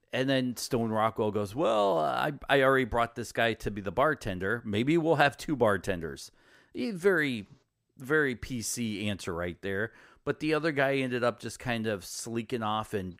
And then Stone Rockwell goes, Well, I, I already brought this guy to be the bartender. Maybe we'll have two bartenders. Very, very PC answer right there. But the other guy ended up just kind of sleeking off and